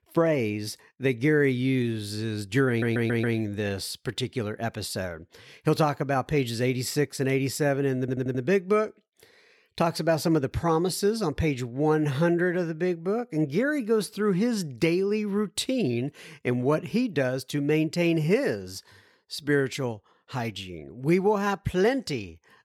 phrase that Gary uses during this particular episode. He'll talk about pages 86 and 87 in the big book talks about some of the promises on page 100 of the big book and Gary goes through his daily routine and what he does to maintain his spiritual hygiene we will have plenty